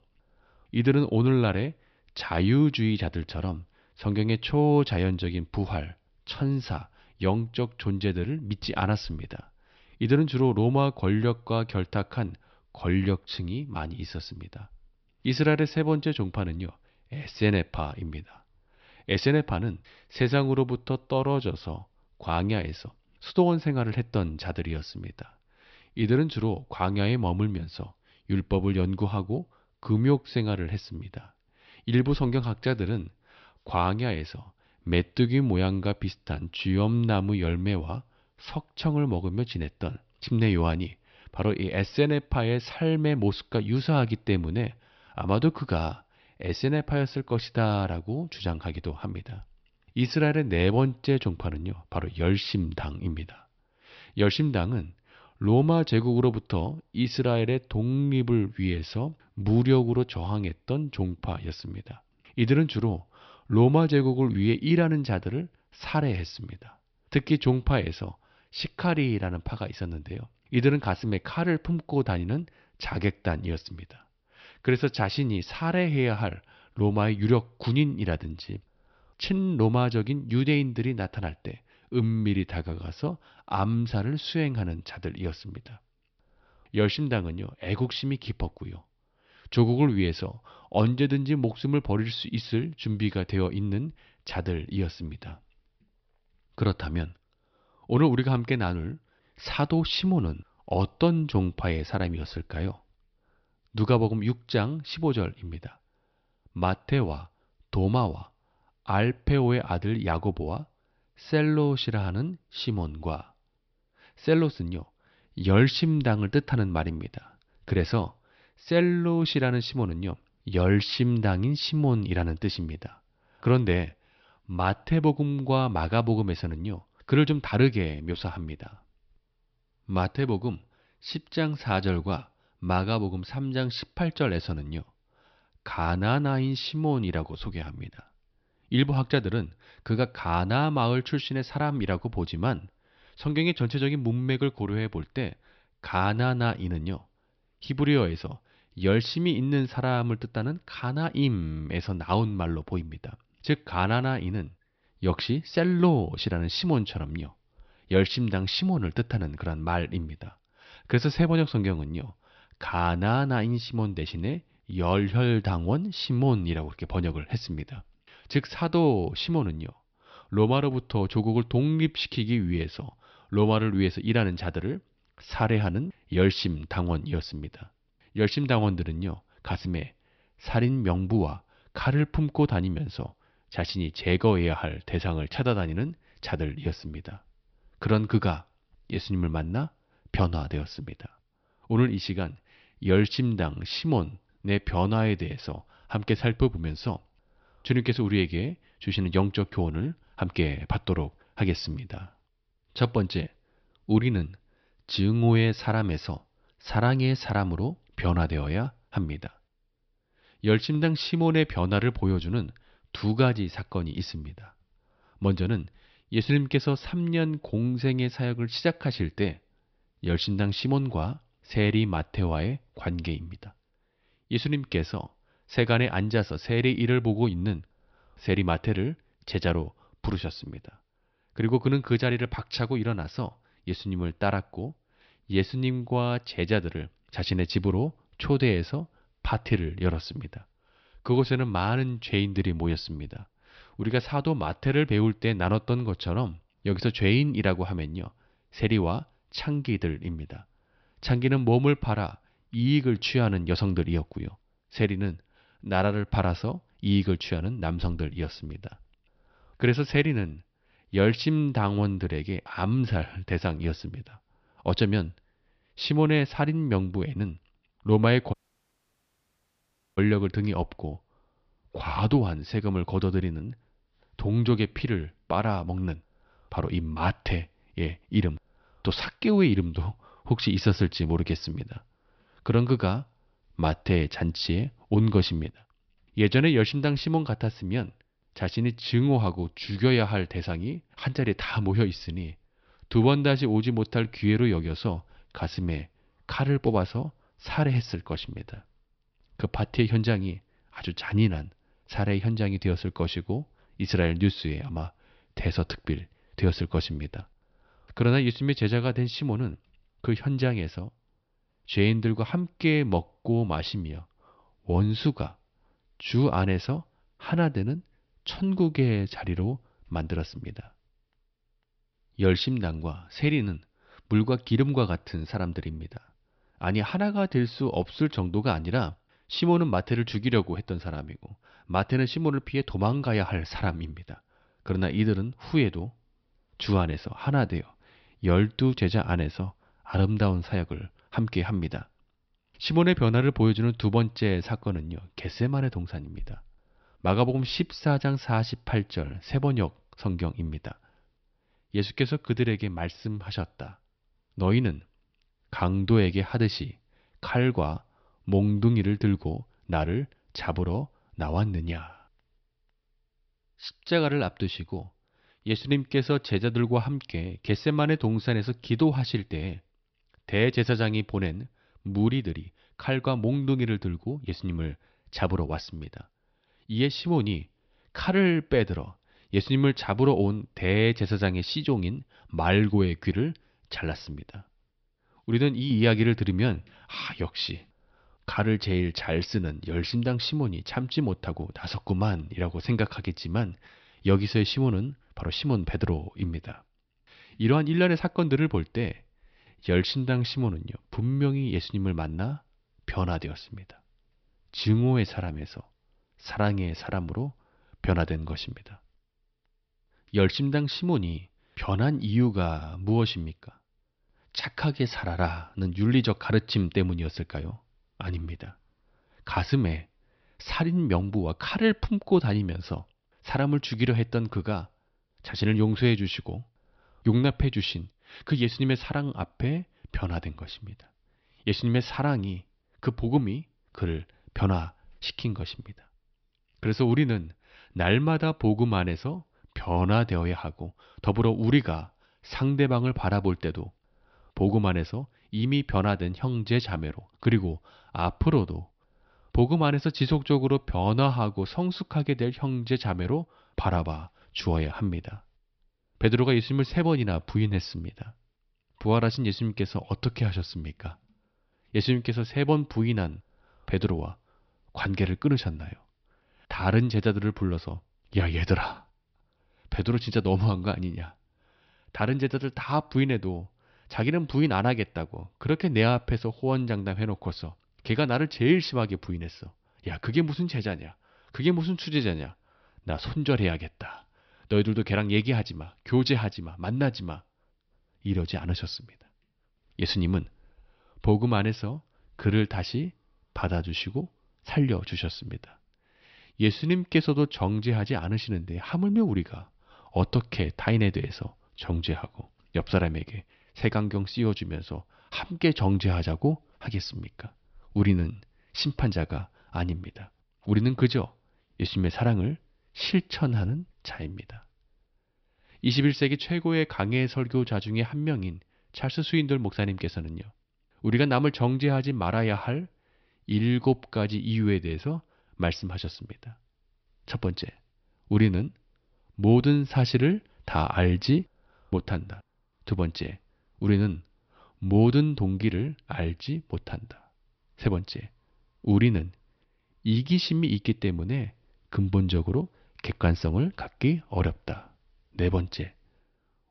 이들은 오늘날의 자유주의자들처럼 성경의 초자연적인 부활, 천사, 영적 존재들을 믿지 않았습니다. 이들은 주로 로마 권력과 결탁한 권력층이 많이 있었습니다. 이스라엘의 세 번째 종파는요, 에세네파입니다. 에세네파는 세상으로부터 떨어져서 광야에서 수도원 생활을 했던 자들이었습니다. 이들은 주로 광야에 머물면서 율법을 연구하고 금욕 생활을 했습니다. 일부 성경학자들은 광야에서 메뚜기 모양과 비슷한 쥐엄나무 열매와 석청을 먹으며 지냈던 침례 요한이 바로 이 SNF파의 삶의 모습과 유사하기 때문에 아마도 그가 SNF파였을 것이다 라고 주장하기도 합니다. 이스라엘의 네 번째 종파는요, 바로 열심당입니다. 열심당은 로마 제국으로부터 이스라엘의 독립을 위해서 무력으로 저항했던 종파였습니다. 이들은 주로 로마 제국을 위해 일하는 자들을 살해했습니다. 특히 종파에서 시카리라는 파가 있었는데요. 이들은 가슴에 칼을 품고 다니는 자객단이었습니다. 그래서 자신이 살해해야 할 로마의 유력 군인이라든지, 친로마적인 유대인들이 나타날 때 은밀히 다가가서 암살을 수행하는 자들이었습니다. 열심당은요, 애국심이 깊었고요. 조국을 위해서 언제든지 목숨을 버릴 수 있을 준비가 되어 있는 자들이었습니다. 그렇다면 오늘 우리가 함께 나눌 사도 시몬은 어떤 종파의 사람이었을까요? 누가복음 6장 15절입니다. 마테와 도마와 알페오의 아들 야고보와 셀로시라 하는 시몬과 셀로스는요 열심당을 뜻하는 말입니다. 그래서 셀롯이라는 시몬은요, 열심당인 시몬이라는 뜻입니다. 그런데, 마태복음과 마가복음에서는요, 그를 좀 다르게 묘사합니다. 마태복음 10장 4절과 마가복음 3장 18절에서는요, 가나나인 시몬이라고 소개합니다. 일부 학자들은 그가 가나마을 출신의 사람이라고 보지만, 성경의 전체적인 문맥을 고려해 볼 때, 가나나인은요, 히브리어에서 열심히 있는 사람을 뜻하는 가나임에서 나온 말로 보입니다. 즉 가나나인은 역시 셀로시라는 시몬처럼요. 열심당 시몬을 뜻하는 그런 말입니다. 그래서 세 번역 성경은요 가나나인 시몬 대신에 열혈 당원 시몬이라고 이렇게 번역을 했습니다. 즉 사도 시몬은요 로마로부터 조국을 독립시키기 위해서 로마를 위해서 일하는 자들을 살해하는 열심 당원이었습니다. 열심 당원들은요 가슴에 살인 명부와 칼을 품고 다니면서 자신이 제거해야 할 대상을 찾아다니는 자들 이었습니다. 그런 그가 예수님을 만나 변화되었습니다. 오늘 이 시간 열심당 시몬 내 변화에 대해서 함께 살펴보면서 주님께서 우리에게 주시는 영적 교훈을 함께 받도록 하겠습니다. 첫 번째 우리는 증오의 사람에서 사랑의 사람으로 변화되어야 합니다. 열심당 시몬의 변화를 보여주는 두 가지 사건이 있습니다. 먼저는 예수님께서 3년 공생의 사역을 시작하실 때 열심당 시몬과 세리 마태와의 관계입니다. 예수님께서 세간에 앉아서 세리 일을 보고 있는 세리 마태를 제자로 부르셨습니다. 그리고 그는 그 자리를 박차고 일어나서 예수님을 따랐고 예수님과 제자들을 자신의 집으로 초대해서 파티를 열었습니다. 그곳에는 많은 죄인들이 모였습니다. 우리가 사도 마태를 배울 때 나눴던 것처럼 여기서 죄인이라고 하면요. 세리와 창기들입니다. 창기는 몸을 팔아 이익을 취하는 여성들이었고요. 세리는 나라를 팔아서 이익을 취하는 남성들이었습니다. 그래서 세리는 열심 당원들에게 암살 대상이었습니다. 어쩌면 시몬의 살인 명부에는 로마의 권력을 등이 없고 과도한 세금을 거둬들이는 동족의 피를 빨아먹는 바로 이 마태의 이름 또사케오의 이름도 혹시 있었을지 모르겠습니다. 그런 그가 마태의 잔치에 온 것입니다. 예전에 열심당 시몬 같았으면 자신이 증오하고 죽여야 할 대상이 한자리에 다 모여 있으니 두번 다시 오지 못할 기회로 여겨서 가슴에 칼을 뽑아서 살해했을 것입니다. 그 파티의 현장이 아주 잔인한 살해 현장이 되었을 것이고 이스라엘 뉴스에 아마 대서특필되었을 것입니다. 그러나 예수님의 제자가 된 시몬은 그 현장에서 죄인들과 함께 먹고 마시며 원수가 주 안에서 하나 되는 천국의 자리로 만들었습니다. 열심당과 세리는 물과 기름과 같은 사람들입니다. 아니 하나가 될수 없을 정도가 아니라 시몬은 마태를 죽이려고 했던 사람이고 마태는 시몬을 피해 도망가야 할 사람입니다. 그러나 이들은 후에도 주 안에서 하나되어 열두 제자 안에서 아름다운 사역을 함께 합니다. 시몬의 변화를 보여주는 두 번째 사건은요. 게세만의 동산입니다. 마가복음 14장 48절 세 번역 성경입니다. 예수께서 그들에게 말씀하셨다. 너희는 강도에게 하듯이 칼과 몽둥이를 들고 나를 잡으러 나왔느냐. 십자가를 앞두시고 예수님께서 제자들과 함께 겟세만의 동산에서 기도하실 때에 대제사장이 보낸 무리들이 칼과 몽둥이를 들고 예수님을 잡으러 왔습니다. 이에 시몬이 칼을 빼들어 예수님을 잡으러 온 대제사장의 시종인 말고의 귀를 잘랐습니다. 우리는 이 이야기를 들으면 아, 역시 칼을 제일 잘 쓰는 열심당 시몬이 참지 못하고 나섰구만이라고 생각하겠지만 여기서의 시몬은 바로 시몬 베드로입니다. 이러한 일련의 사건들을 볼때 열심당 시몬은요. 분명히 예수님을 만나 변화되었습니다. 증오의 사람에서 사랑의 사람으로 변화된 것입니다. 열심당 시몬이 변한 이유가 무엇입니까? 착하게 살아라는 윤리적 가르침 때문이었을까요? 아닙니다. 가슴에 살인 명부와 칼을 품고 다니면서 사람을 죽이려 했던 그가 자신을 용서해 주시고 용납해 주신 그 예수님의 사랑 앞에 변화된 것입니다. 예수님의 사랑이 그 복음이 그를 변화시킨 것입니다. 그래서 우리는 날마다 복음 안에서 변화되어야 하고 더불어 우리가 상대방을 바라볼 때도 복음 안에서 이미 변화된 형제 자매로 그리고 앞으로도 복음 안에서 지속적으로 변화하고 성숙하게 될 형제 자매로 바라봐 주어야 합니다. 베드로가 예수님을 세 번이나 부인했습니다. 부활하신 예수님께서 어떻게 하셨습니까? 예수님께서 세번 부인한 베드로와 관계를 끊으셨나요? 다른 제자들을 불러서 야 얘들아 베드로 진짜 너무한 거 아니냐? 다른 제자들 다 부인해도 자기는 부인 안 하겠다고 그렇게 내 앞에서 호언장담 해놓고서 걔가 나를 제일 심하게 부인했어. 야 그게 무슨 제자냐? 그게 무슨 추제자냐나 손절해야겠다. 너희들도 걔랑 얘기하지 마. 교제하지 마. 만나지 마. 이러지 않으셨습니다. 예수님은 복음 안에서 그를 다시 받아주시고 살려 주셨습니다. 예수님께서도 정죄하지 않으시는데 하물며 우리가 어떻게 타인에 대해서 정죄하고 옆사람에게 세강경 씌워주면서 함께 정죄하자고 하겠습니까? 우리는 심판자가 아닙니다. 우리는 그저 예수님의 사랑을 실천하는 자입니다. 21세기 최고의 강해설교자 중에 한 명인 찰스 수인돌 목사님께서는요, 우리가 남을 정죄하지 말아야 할 일곱 가지 이유에 대해서 말씀하셨습니다. 첫 번째, 우리는 모든 사실을 다 알지 못한다. 두 번째, 우리는 모든 동기를 알지 못한다. 세 번째, 우리는 이기심이 있기 때문에 근본적으로 객관성을 갖기 어렵다. 네 번째,